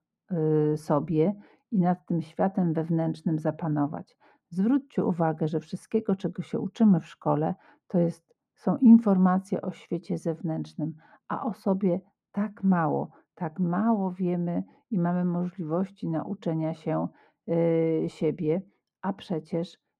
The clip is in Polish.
sobie i nad tym światem wewnętrznym zapanować. Zwróćcie uwagę, że wszystkiego czego się uczymy w szkole to jest są informacje o świecie zewnętrznym, a o sobie tak mało, tak mało wiemy i mamy możliwości nauczenia się yy, siebie, a przecież